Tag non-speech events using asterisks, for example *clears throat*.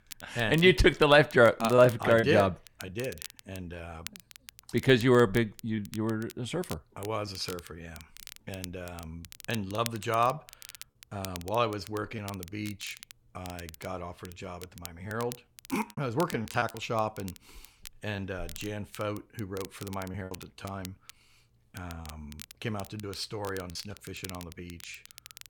and, and you it, took the, life, the lifeguard I job. I did. And uh, because you were a big, you, you were a surfer. I was a surfer, yeah, and um, and loved the job. Uh, while I was working on the beach, I got offered a job at the Miami Herald. *clears throat* I was working in a tackle shop, and, and uh, Jan Fote, who wrote for the Miami Herald at the time, um, came out to do a story on snook fishing on the beach.